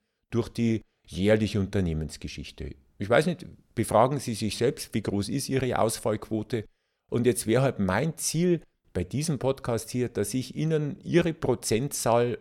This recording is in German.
durch die jährliche Unternehmensgeschichte. Ich weiß nicht, befragen Sie sich selbst, wie groß ist Ihre Ausfallquote? Und jetzt wäre halt mein Ziel bei diesem Podcast hier, dass ich Ihnen Ihre Prozentzahl